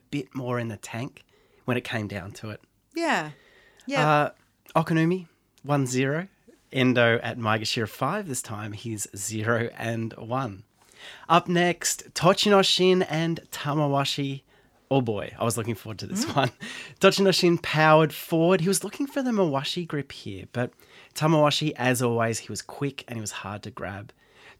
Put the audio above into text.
bit more in the tank when it came down to it. Yeah. yeah one one zero. Endo at Maigashira 5 this time, he's 0 and 1. Up next, Tochinoshin and Tamawashi. Oh boy, I was looking forward to this mm. one. Tochinoshin powered forward. He was looking for the Mawashi grip here, but Tamawashi, as always, he was quick and he was hard to grab.